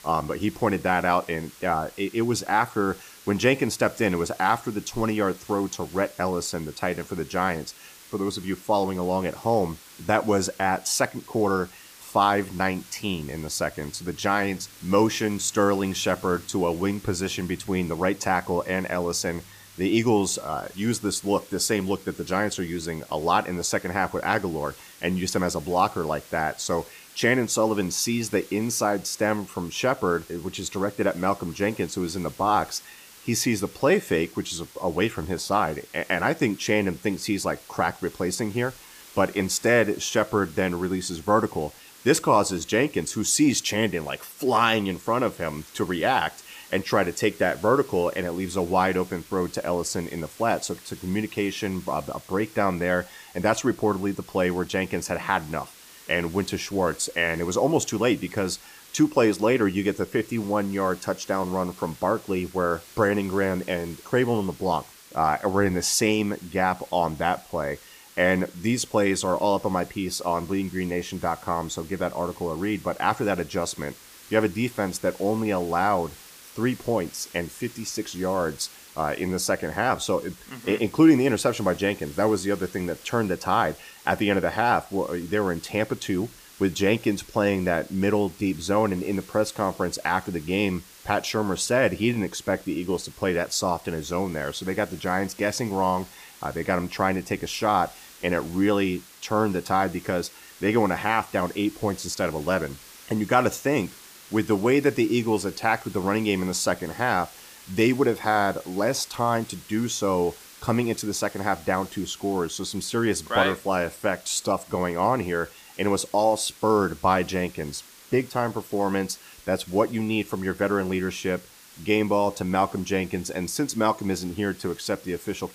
Um, but he pointed that out. And uh, it, it was after when Jenkins stepped in, it was after the 20 yard throw to Rhett Ellison, the tight end for the Giants. For those of you following along at home, that was at second quarter, 519 in the second. So the Giants motion Sterling Shepard to a wing position between the right tackle and Ellison. The Eagles uh, use this look, the same look that the Giants are using a lot in the second half with Aguilar and use them as a blocker like that. So Channon Sullivan sees the inside stem from Shepard, which is directed at Malcolm Jenkins, who is in the box. He sees the play fake, which is away from his side. And I think Channon thinks he's like crack replacing here. But instead, Shepard then releases vertical. This causes Jenkins, who sees Chandon like flying in front of him, to react and try to take that vertical. And it leaves a wide open throw to Ellison in the flat. So it's a communication, a, a breakdown there. And that's reportedly the play where Jenkins had had enough and went to Schwartz. And it was almost too late because two plays later, you get the 51 yard touchdown run from Barkley, where Brandon Graham and Cravel and LeBlanc uh, were in the same gap on that play. And these plays are all up on my piece on bleedinggreennation.com. So give that article a read. But after that adjustment, you have a defense that only allowed three points and 56 yards uh, in the second half. So, mm-hmm. it, including the interception by Jenkins, that was the other thing that turned the tide. At the end of the half, they were in Tampa, 2 with Jenkins playing that middle deep zone. And in the press conference after the game, Pat Shermer said he didn't expect the Eagles to play that soft in his zone there. So they got the Giants guessing wrong. Uh, they got them trying to take a shot, and it really turned the tide because they go in a half down eight points instead of 11. And you got to think, with the way that the Eagles attacked with the running game in the second half, they would have had less time to do so coming into the second half down two scores. So some serious right. butterfly effect stuff going on here. And it was all spurred by Jenkins big time performance that's what you need from your veteran leadership game ball to malcolm jenkins and since malcolm isn't here to accept the official